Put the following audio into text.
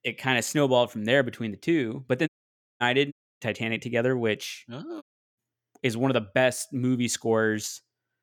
it kind of snowballed from there between the two. But then reunited and Titanic together, which oh. is one of the best movie scores